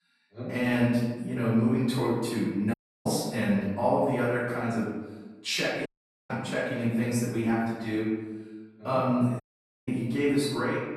Mm-hmm. and, you know, moving toward to nulls and all of the other kinds of checking type checking and things that we have to do. Mm-hmm. Um, he gave this great,